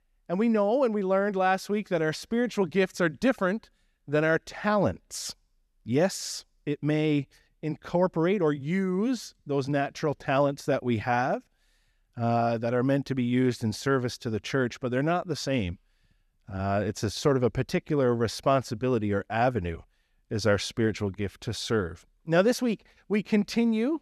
And we know and we learned last week that our spiritual gifts are different than our talents. Yes, it may incorporate or use those natural talents that we have. Uh, that are meant to be used in service to the church but they're not the same uh, it's a sort of a particular responsibility or avenue as our spiritual gift to serve now this week we continue